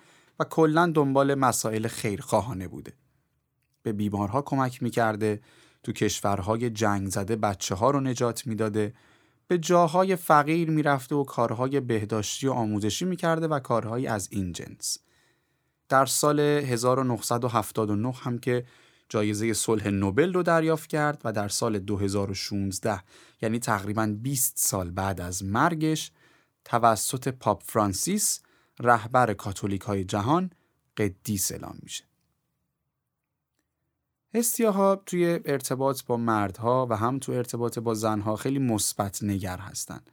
و کلا دنبال مسائل خیرخواهانه بوده به بیمارها کمک میکرده تو کشورهای جنگ زده بچه ها رو نجات میداده به جاهای فقیر میرفته و کارهای بهداشتی و آموزشی میکرده و کارهایی از این جنس در سال 1979 هم که جایزه صلح نوبل رو دریافت کرد و در سال 2016 یعنی تقریبا 20 سال بعد از مرگش توسط پاپ فرانسیس رهبر کاتولیک های جهان قدیس اعلام میشه. استیاها توی ارتباط با مردها و هم تو ارتباط با زنها خیلی مثبت نگر هستند.